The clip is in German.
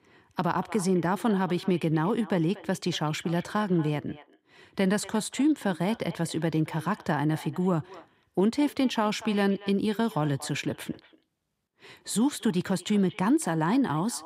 Aber abgesehen davon habe ich mir genau überlegt, was die Schauspieler tragen werden. Denn das Kostüm verrät etwas über den Charakter einer Figur und hilft den Schauspielern, in ihre Rolle zu schlüpfen. Suchst du die Kostüme ganz allein aus?